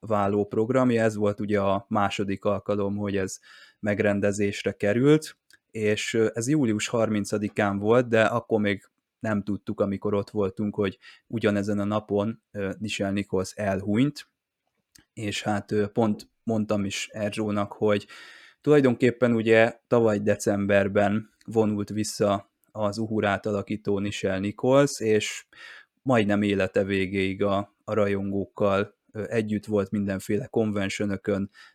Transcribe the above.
váló programja, ez volt ugye a második alkalom, hogy ez megrendezésre került, és ez július 30-án volt, de akkor még nem tudtuk, amikor ott voltunk, hogy ugyanezen a napon Niselnikhoz uh, elhúnyt, és hát uh, pont Mondtam is Erzsónak, hogy tulajdonképpen ugye tavaly decemberben vonult vissza az uhurát átalakító el Nikols, és majdnem élete végéig a, a rajongókkal együtt volt mindenféle konvencionökön,